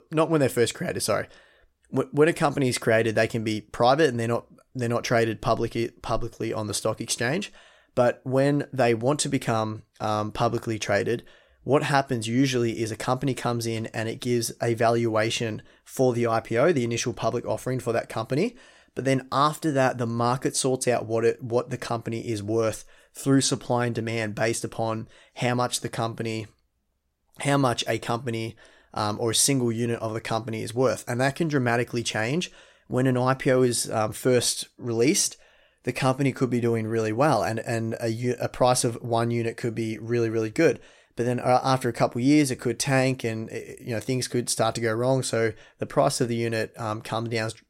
not when they're first created. Sorry, when a company is created, they can be private and they're not. They're not traded publicly publicly on the stock exchange but when they want to become um, publicly traded, what happens usually is a company comes in and it gives a valuation for the IPO, the initial public offering for that company. but then after that the market sorts out what it what the company is worth through supply and demand based upon how much the company how much a company um, or a single unit of the company is worth and that can dramatically change. When an IPO is um, first released, the company could be doing really well, and and a a price of one unit could be really really good. But then after a couple of years, it could tank, and you know things could start to go wrong. So the price of the unit um, comes down